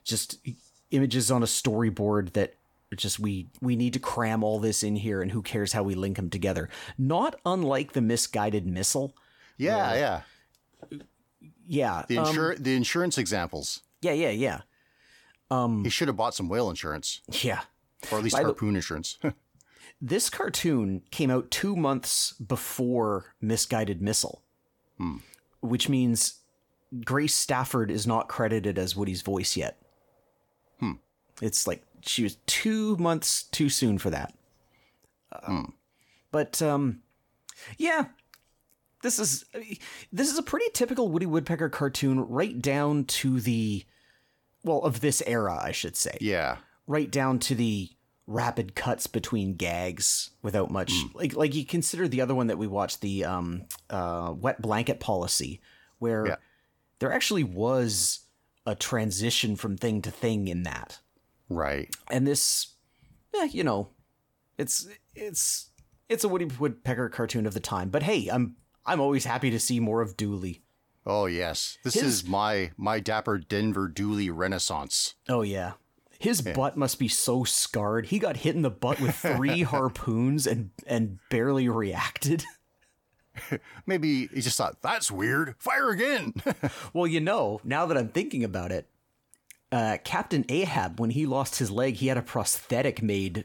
just images on a storyboard that just we we need to cram all this in here, and who cares how we link them together? Not unlike the misguided missile. Yeah, really. yeah, yeah. The, insur- um, the insurance examples. Yeah, yeah, yeah. um He should have bought some whale insurance. Yeah, or at least By harpoon the- insurance. this cartoon came out two months before misguided missile hmm. which means grace stafford is not credited as woody's voice yet hmm. it's like she was two months too soon for that hmm. um, but um, yeah this is I mean, this is a pretty typical woody woodpecker cartoon right down to the well of this era i should say yeah right down to the rapid cuts between gags without much mm. like like you consider the other one that we watched the um uh wet blanket policy where yeah. there actually was a transition from thing to thing in that right and this eh, you know it's it's it's a woody woodpecker cartoon of the time but hey i'm i'm always happy to see more of dooley oh yes this His... is my my dapper denver dooley renaissance oh yeah his yeah. butt must be so scarred. He got hit in the butt with three harpoons and, and barely reacted. Maybe he just thought that's weird. Fire again. well, you know, now that I'm thinking about it, uh, Captain Ahab, when he lost his leg, he had a prosthetic made,